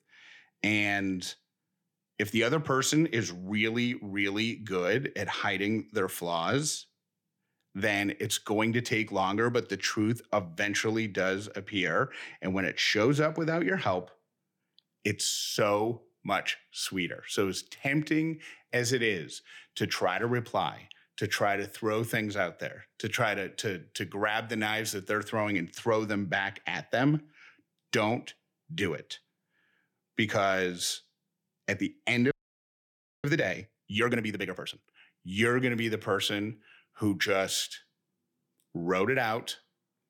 And if the other person is really, really good at hiding their flaws, then it's going to take longer. But the truth eventually does appear, and when it shows up without your help, it's so much sweeter. So as tempting as it is to try to reply, to try to throw things out there, to try to to to grab the knives that they're throwing and throw them back at them, don't do it, because at the end of the day you're going to be the bigger person you're going to be the person who just wrote it out